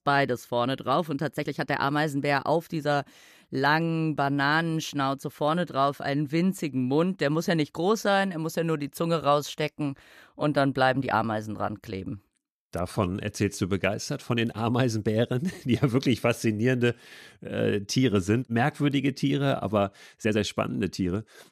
beides vorne drauf und tatsächlich hat der Ameisenbär auf dieser langen Bananenschnauze vorne drauf einen winzigen Mund. Der muss ja nicht groß sein, er muss ja nur die Zunge rausstecken und dann bleiben die Ameisen dran kleben. Davon erzählst du begeistert von den Ameisenbären, die ja wirklich faszinierende äh, Tiere sind, merkwürdige Tiere, aber sehr sehr spannende Tiere.